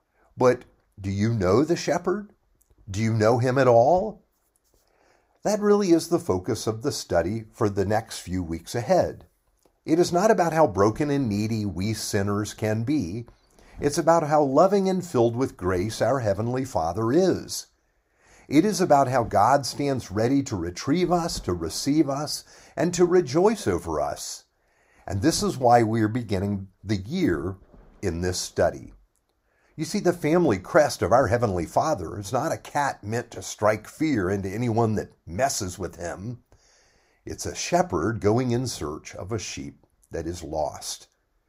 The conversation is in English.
but do you know the shepherd? Do you know him at all?" That really is the focus of the study for the next few weeks ahead. It is not about how broken and needy we sinners can be, it's about how loving and filled with grace our Heavenly Father is. It is about how God stands ready to retrieve us, to receive us, and to rejoice over us. And this is why we are beginning the year in this study. You see, the family crest of our Heavenly Father is not a cat meant to strike fear into anyone that messes with him. It's a shepherd going in search of a sheep that is lost.